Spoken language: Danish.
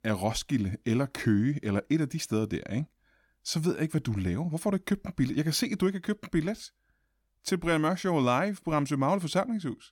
af Roskilde eller Køge eller et af de steder der, ikke? så ved jeg ikke, hvad du laver. Hvorfor har du ikke købt en billet? Jeg kan se, at du ikke har købt en billet til Brian Show Live på Ramsø Magle Forsamlingshus.